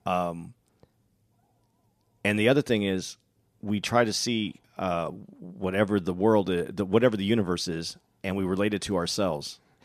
and the other thing is, we try to see uh, whatever the world, is, the, whatever the universe is, and we relate it to ourselves.